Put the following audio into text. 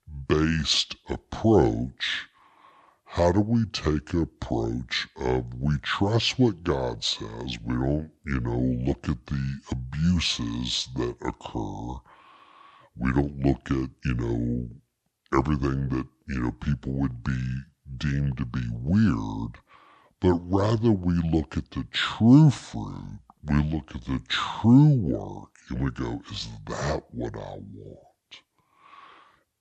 based approach, how do we take an approach of we trust what God says? We don't, you know, look at the abuses that occur. We don't look at, you know, everything that you know people would be deemed to be weird but rather we look at the true fruit we look at the true work and we go is that what i want